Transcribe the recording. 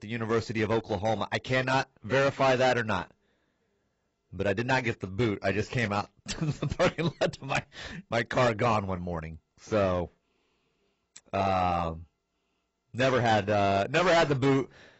the University of Oklahoma. I cannot verify that or not, but I did not get the boot. I just came out to the parking lot to my, my car gone one morning. So, um, uh, never had uh, never had the boot.